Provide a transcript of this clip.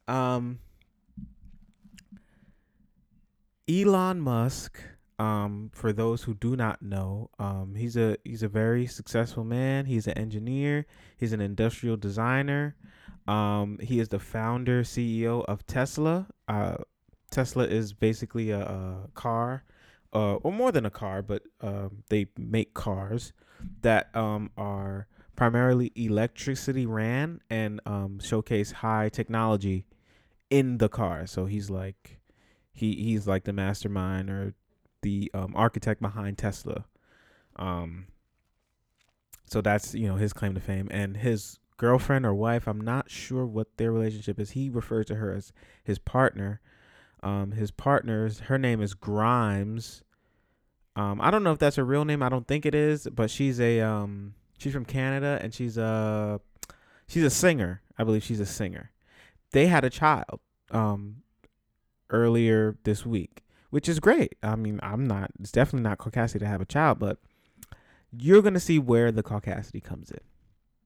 Um Elon Musk, um, for those who do not know, um he's a he's a very successful man. He's an engineer, he's an industrial designer, um, he is the founder CEO of Tesla. Uh Tesla is basically a, a car. Uh, or more than a car, but uh, they make cars that um, are primarily electricity ran and um, showcase high technology in the car. So he's like he, he's like the mastermind or the um, architect behind Tesla. Um, so that's you know his claim to fame. And his girlfriend or wife, I'm not sure what their relationship is. He referred to her as his partner. Um, his partners, her name is Grimes. Um, I don't know if that's her real name. I don't think it is, but she's a um, she's from Canada and she's a she's a singer. I believe she's a singer. They had a child um, earlier this week, which is great. I mean, I'm not. It's definitely not Caucasie to have a child, but you're gonna see where the caucasity comes in.